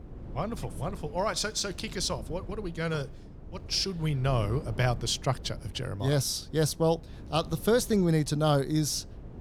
Wonderful, wonderful. All right, so, so kick us off. What what are we going to? What should we know about the structure of Jeremiah? Yes, yes. Well, uh, the first thing we need to know is